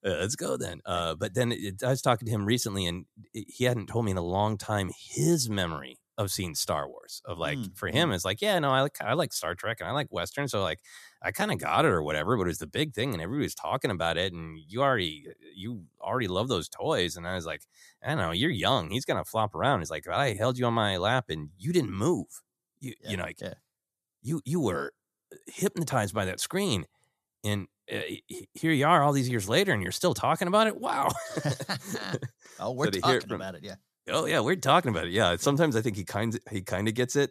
uh, let's go then uh, but then it, i was talking to him recently and it, he hadn't told me in a long time his memory of seeing Star Wars. Of like mm. for him, it's like, yeah, no, I like I like Star Trek and I like Western. So like I kinda got it or whatever, but it was the big thing and everybody's talking about it and you already you already love those toys. And I was like, I don't know, you're young. He's gonna flop around. He's like, I held you on my lap and you didn't move. You yeah, you know, like yeah. you you were hypnotized by that screen and uh, here you are all these years later and you're still talking about it? Wow. oh, we're so talking hear it from, about it, yeah oh yeah we're talking about it yeah sometimes i think he kind of he kind of gets it